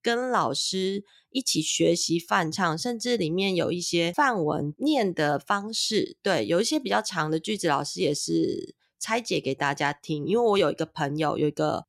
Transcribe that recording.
跟老师一起学习范唱，甚至里面有一些范文念的方式。对，有一些比较长的句子，老师也是拆解给大家听。因为我有一个朋友，有一个